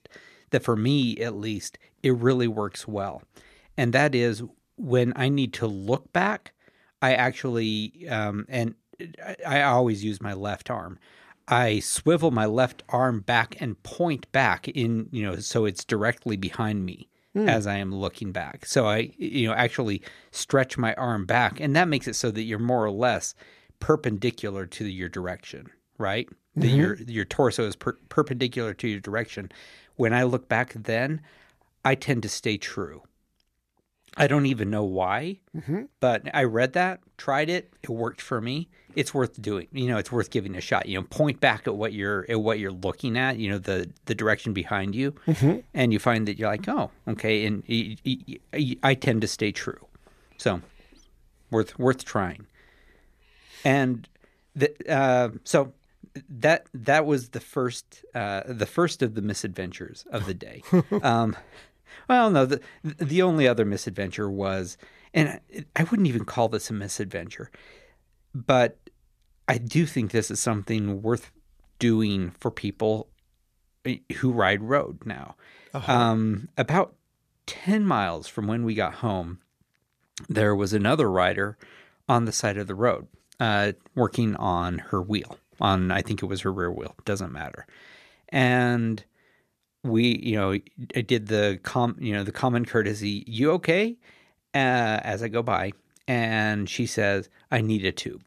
that for me at least it really works well and that is when i need to look back i actually um, and i always use my left arm i swivel my left arm back and point back in you know so it's directly behind me Mm. as i am looking back so i you know actually stretch my arm back and that makes it so that you're more or less perpendicular to your direction right mm-hmm. the, your, your torso is per- perpendicular to your direction when i look back then i tend to stay true I don't even know why mm-hmm. but I read that, tried it, it worked for me. It's worth doing you know it's worth giving a shot you know point back at what you're at what you're looking at you know the, the direction behind you mm-hmm. and you find that you're like, oh okay, and he, he, he, I tend to stay true so worth worth trying and the uh, so that that was the first uh the first of the misadventures of the day um Well, no. The the only other misadventure was, and I, I wouldn't even call this a misadventure, but I do think this is something worth doing for people who ride road now. Uh-huh. Um, about ten miles from when we got home, there was another rider on the side of the road, uh, working on her wheel. On I think it was her rear wheel. Doesn't matter, and. We, you know, I did the com you know, the common courtesy, you okay? Uh, as I go by. And she says, I need a tube.